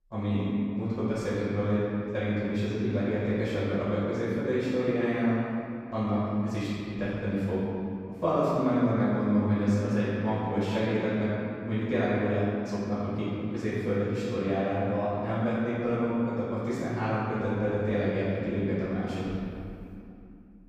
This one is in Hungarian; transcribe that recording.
ami múltkor beszéltünk róla, hogy szerintünk is ez egyik legértékesebb darabja a középfede históriájának, annak ez is tud fog. A Fall of Numenor, meg mondom, hogy az, az egy mankó és segédlet, meg mondjuk tényleg jó lehet azoknak, akik a középfölde históriájába nem vették bele magukat abba a 13 kötetbe, de tényleg érdekli őket a másodkor.